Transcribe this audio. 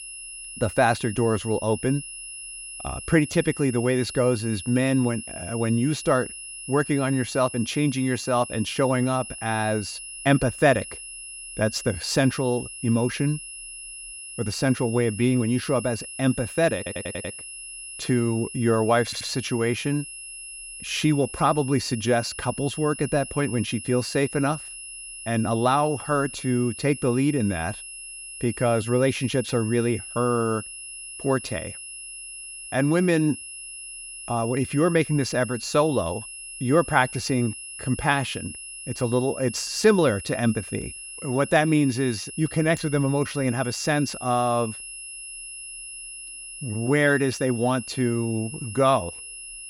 the faster doors will open. Uh, pretty typically, the way this goes is: men, when uh, when you start working on yourself and changing yourself and showing up as empathetic, that's the central emotion or the central way of being when you show up as empathetic to your wife's situation, she will probably suggest couples work at that point when she feels safe enough and allow her to take the lead in that because relationships are really her porte. and women, uh, if you're making this effort solo, you're practicing compassion. it's a little, it's similar to empathy. what that means is you connect with them emotionally and have a sense of, where does they want to go?